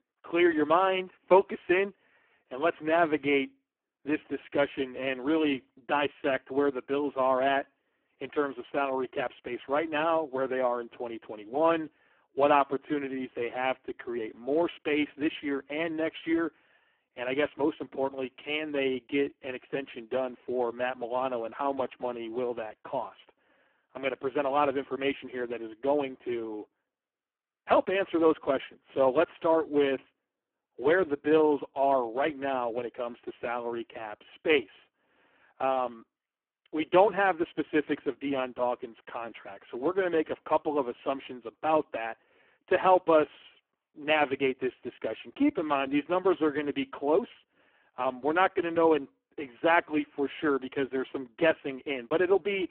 clear your mind, focus in, and let's navigate this discussion and really dissect where the Bills are at in terms of salary cap space right now, where they are in 2021, what opportunities they have to create more space this year and next year. And I guess most importantly, can they get an extension done for Matt Milano and how much money will that cost? I'm going to present a lot of information here that is going to. Help answer those questions. So let's start with where the bills are right now when it comes to salary cap space. Um, we don't have the specifics of Deion Dawkins' contract. So we're going to make a couple of assumptions about that to help us navigate this discussion. Keep in mind, these numbers are going to be close. Um, we're not going to know in exactly for sure because there's some guessing in, but it'll be